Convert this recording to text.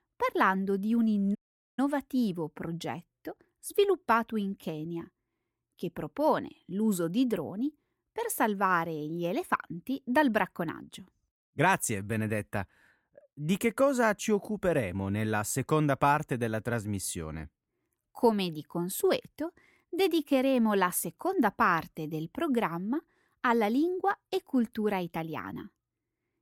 parlando di un innovativo progetto sviluppato in Kenya che propone l'uso di droni per salvare gli elefanti dal bracconaggio. Grazie Benedetta. Di che cosa ci occuperemo nella seconda parte della trasmissione? Come di consueto dedicheremo la seconda parte del programma alla lingua e cultura italiana.